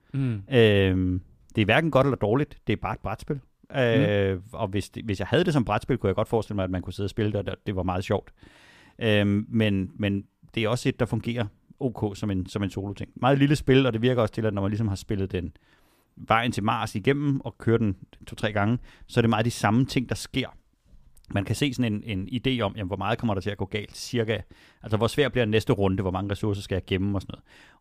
Mm. Øhm, det er hverken godt eller dårligt. Det er bare et brætspil. Mm. Øh, og hvis, det, hvis jeg havde det som brætspil, kunne jeg godt forestille mig, at man kunne sidde og spille og Det var meget sjovt. Øh, men, men det er også et, der fungerer ok, som en, som en solo-ting. Meget lille spil, og det virker også til, at når man ligesom har spillet den vejen til Mars igennem, og kørt den to-tre gange, så er det meget de samme ting, der sker. Man kan se sådan en, en idé om, jamen, hvor meget kommer der til at gå galt cirka. Altså hvor svært bliver næste runde, hvor mange ressourcer skal jeg gemme og sådan noget.